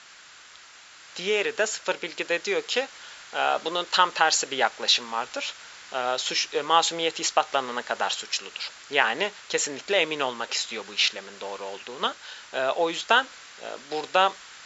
Diğeri de sıfır bilgi de diyor ki bunun tam tersi bir yaklaşım vardır. Suç, masumiyeti ispatlanana kadar suçludur. Yani kesinlikle emin olmak istiyor bu işlemin doğru olduğuna. O yüzden burada